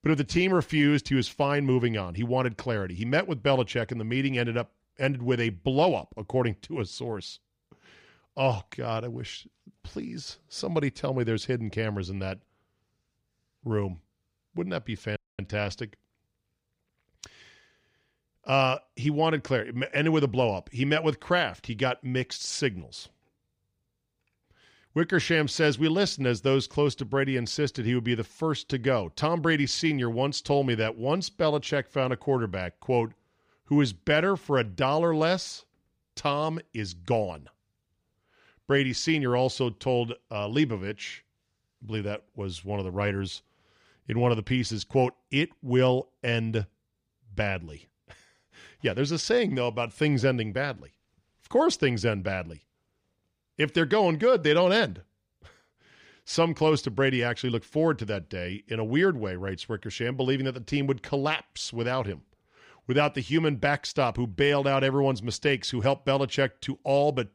if the team refused, he was fine moving on. He wanted clarity. He met with Belichick and the meeting ended up ended with a blow up, according to a source. Oh God, I wish. Please, somebody tell me there's hidden cameras in that room. Wouldn't that be fantastic? Uh, he wanted clarity, it ended with a blow up. He met with Kraft. He got mixed signals. Wickersham says, We listened as those close to Brady insisted he would be the first to go. Tom Brady Sr. once told me that once Belichick found a quarterback, quote, who is better for a dollar less, Tom is gone. Brady Sr. also told uh, Lebovich, I believe that was one of the writers in one of the pieces, quote, it will end badly. yeah, there's a saying, though, about things ending badly. Of course, things end badly. If they're going good, they don't end. Some close to Brady actually look forward to that day in a weird way, writes Rickersham, believing that the team would collapse without him, without the human backstop who bailed out everyone's mistakes, who helped Belichick to all but